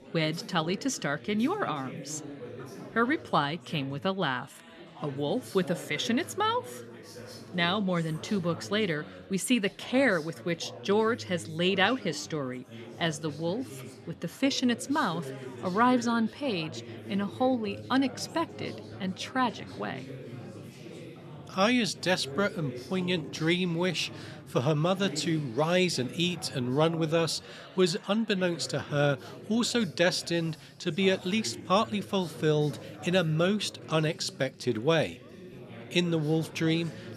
wed tully to stark in your arms her reply came with a laugh a wolf with a fish in its mouth now more than 2 books later we see the care with which george has laid out his story as the wolf with the fish in its mouth arrives on page in a wholly unexpected and tragic way Aya's desperate and poignant dream wish for her mother to rise and eat and run with us was, unbeknownst to her, also destined to be at least partly fulfilled in a most unexpected way. In the wolf dream,